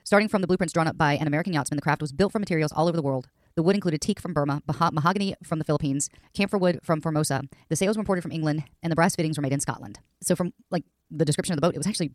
Starting from the blueprints drawn up by an American yachtsman, the craft was built from materials all over the world. The wood included teak from Burma, mahogany from the Philippines, camphor wood from Formosa. The sails were imported from England, and the brass fittings were made in Scotland. So, from like, the description of the boat, it was actually